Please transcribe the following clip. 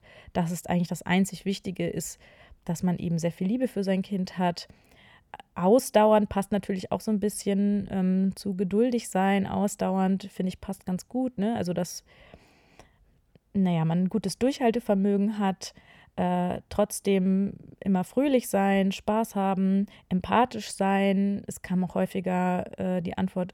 dass es eigentlich das einzig Wichtige ist, dass man eben sehr viel Liebe für sein Kind hat. Ausdauernd passt natürlich auch so ein bisschen ähm, zu geduldig sein. Ausdauernd, finde ich, passt ganz gut. Ne? Also, dass naja, man ein gutes Durchhaltevermögen hat. Äh, trotzdem immer fröhlich sein, Spaß haben, empathisch sein. Es kam auch häufiger äh, die Antwort